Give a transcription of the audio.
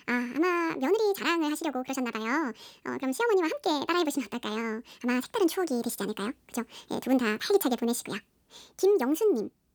아, 아마 며느리 자랑을 하시려고 그러셨나 봐요. 어, 그럼 시어머니와 함께 따라해보시면 어떨까요? 아마 색다른 추억이 되시지 않을까요? 그죠? 예, 두분다 활기차게 보내시고요. 김영순님,